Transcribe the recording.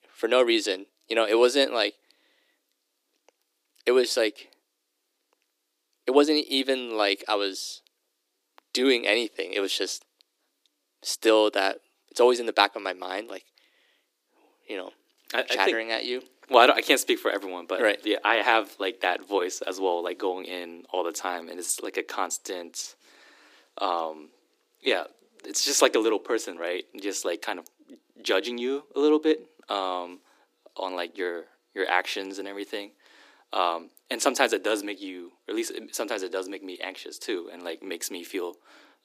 for no reason you know it wasn't like it was like it wasn't even like i was doing anything it was just still that it's always in the back of my mind like you know I, chattering I think, at you well I, don't, I can't speak for everyone but right. yeah, i have like that voice as well like going in all the time and it's like a constant um yeah it's just like a little person right just like kind of judging you a little bit um on like your your actions and everything um, and sometimes it does make you or at least it, sometimes it does make me anxious too and like makes me feel